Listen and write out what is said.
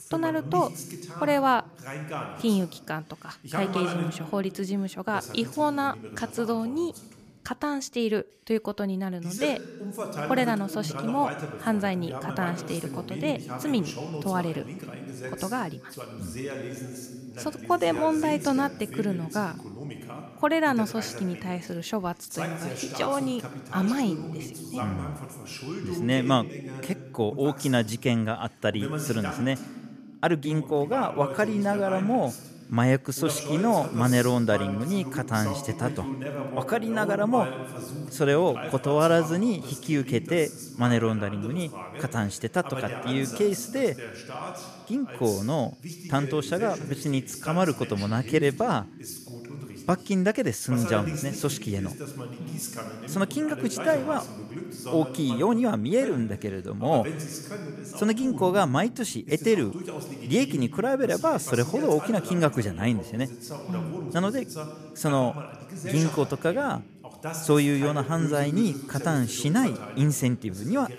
となると、これは、金融機関とか会計事務所、法律事務所が違法な活動に加担しているということになるので、これらの組織も、犯罪に加担していることで罪に問われることがあります、うん。そこで問題となってくるのが、これらの組織に対する処罰というのが非常に甘いんですよね、うん。ですね。まあ、結構大きな事件があったりするんですね。ある銀行が分かりながらも、麻薬組織のマネーロンダリングに加担してたと分かりながらも、それを断らずに引き受けて。マネーロンダリングに加担してたとかっていうケースで銀行の担当者が別に捕まることもなければ罰金だけで済んじゃうんですね、組織への、うん。その金額自体は大きいようには見えるんだけれどもその銀行が毎年得てる利益に比べればそれほど大きな金額じゃないんですよね。うん、なのでその銀行とかがそういうよういよな犯罪に加担しななないいインセンセティブには